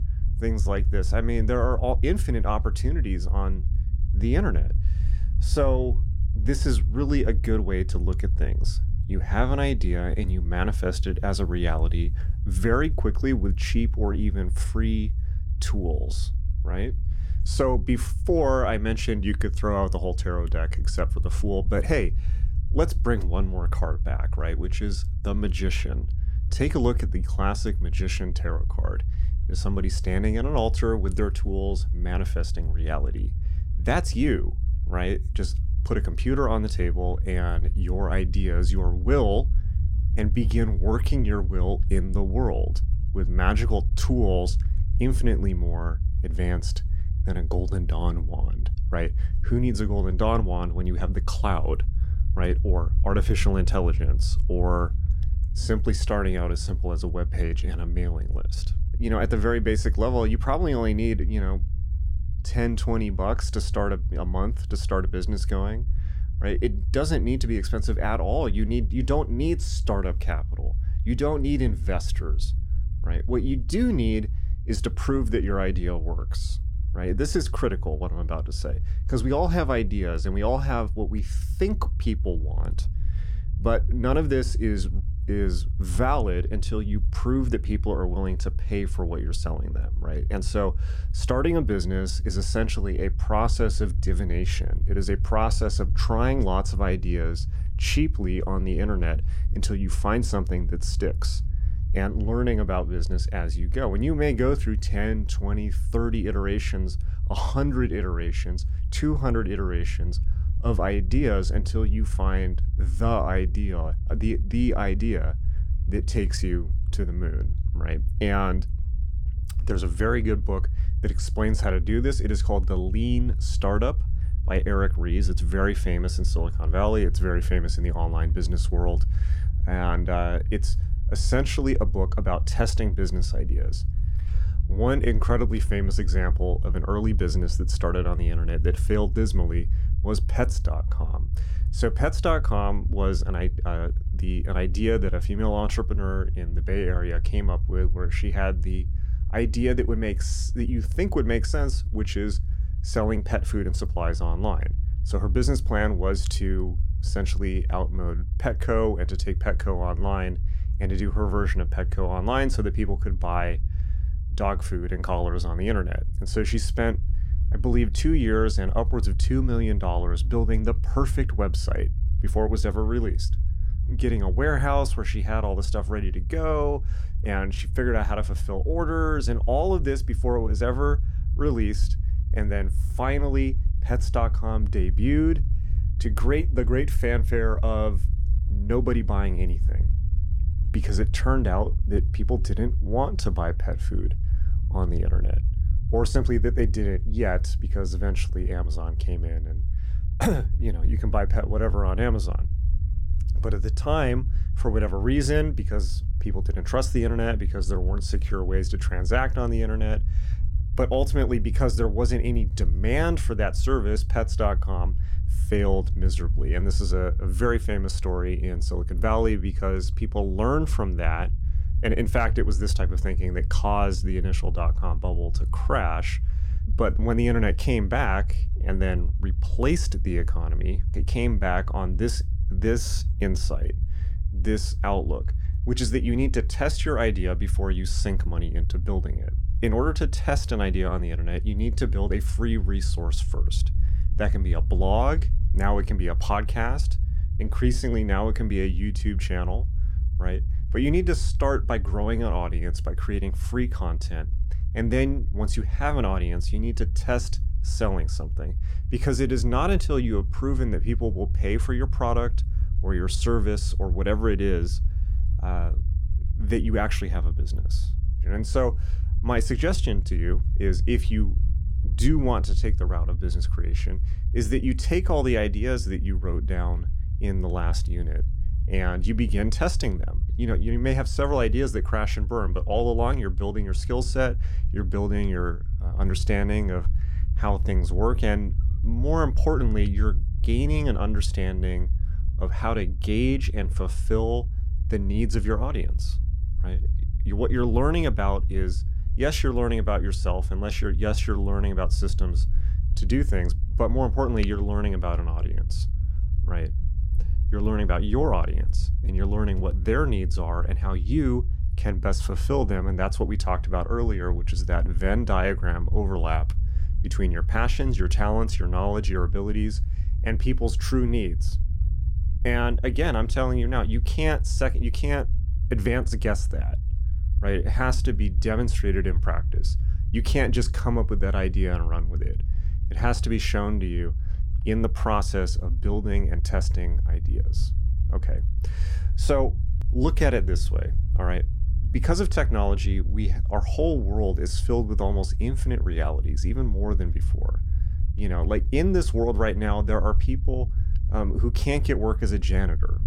things like this. I mean, there are all infinite opportunities on the internet. So this is really a good way to look at things you have an idea and you manifest it as a reality very quickly with cheap or even free tools right so before i mentioned you could throw out the whole tarot deck except for the fool but hey let's bring one more card back right which is the magician take a look at the classic magician tarot card is somebody standing at an altar with their tools manifesting reality that's you right just put a computer on the table and your ideas your will and begin working your will in the world with magical tools infinitely more advanced than a golden dawn wand right who needs a golden dawn wand when you have the cloud right or artificial intelligence or simply starting out as simple as a web page and a mailing list you know at the very basic level you probably only need you know 10, 20 bucks to start a, a month to start a business going, right? It doesn't need to be expensive at all. You need you don't need startup capital. You don't need investors, right? What you do need is to prove that your idea works, right? This is critical, what I'm about to say. Because we all have ideas and we all have what we think people want, but none of this is is valid until you prove that people are willing to pay for what you're selling them, right? And so starting a business is essentially a process of divination. It is a process of trying lots of ideas cheaply on the internet until you find something that sticks and learning about business as you go. And you may go through 10, 20, 30 iterations, a hundred iterations, 200 iterations, of ideas until you find the idea, the, the idea that takes you to the moon, right? And there's a very good book that explains how to do this. It is called The Lean Startup by Eric Rees. It's very famous in Silicon Valley. It's very famous in the online business world. And uh, it's essentially a book about testing business ideas. One incredibly famous example of an early business that started on the internet that failed dismally was Pets.com. So Pets.com was an uh, the an idea that a female entrepreneur in the Bay Area came up with, where she had the idea that would make that you think would make sense, which is selling pet food and supplies online. So her business plan was to essentially outmode Petco and to take Petco online and to do her version of Petco online, so that people could buy dog food and collars on the internet. And so she spent I believe 2 years and upwards of 2 million dollars building the perfect website before it was ever released. Getting a warehouse where she had all the stuff ready to go and she figured out how to fulfill orders and all of this before it was ever released and then finally pets.com debuted to great the great fanfare of nobody buying anything because it turned out that people didn't want to buy pet food on the internet or simply that they didn't yet because eventually Amazon came in and you know you can buy pet whatever on Amazon but at the time for whatever reason because people didn't trust the internet because there weren't secure ways to transact on the internet but ultimately, because there wasn't any demand for that service, pets.com failed miserably. And this is a, a very famous story in Silicon Valley because people learn from that. And in fact, it was this type of thinking that caused the initial dot com bubble to crash. But when the internet came back and then replaced the economy, it came back on this, this insight, this outlook, which is that you need to test your idea before you sink money into building it. In order to test an idea on the internet, you need to build a free resource first. That can be a blog. Now it can be a podcast. Increasingly, now it can be a YouTube channel, right? But you need to start by growing an audience by creating free content. And then once you have an audience, you need to test selling something because it is not until you have proven that people will pay for your product or your service or whatever it is uh, that you actually have a business. And so, my suggestion to you is if you do want to take the route of business creation is that you take all the ideas that you wrote down in the last unit and you begin testing them. You know, you may have several ideas that crash and burn, but all along you're building your skill set, you're building your uh, understanding of how things work and more importantly, you're gaining an understanding of how to gauge and fulfill the needs of your audience, right? You, what you're learning about is Yes, you're learning about yourself, unless you're, yes, you're learning about systems to do things, but more importantly, you're learning about an audience, right? You're learning about your audience and you're learning what their needs are and how you can best fulfill them. And that's what we talked about earlier, which is that Venn diagram overlap between your passions, your talents, your knowledge, your abilities, and people's true needs. And again, I'm telling you now, you can't second you can't advance guess that. Right. It has to be demonstrated in practice. You can't just come up with that idea and run with it. It has to be shown to you in the process of building and testing ideas. Okay. So look at it this way. All right. Because of technology, we our whole world is filled with almost infinite realities, even more than before. You know, like in this world right now, there are people um, who can't get work as a janitor.